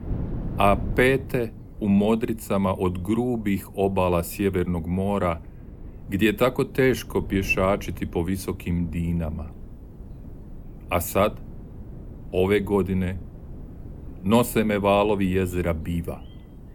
a pete u modricama od grubih obala Sjevernog mora, gdje je tako teško pješačiti po visokim dinama. A sad, ove godine, nose me valovi jezera Biva.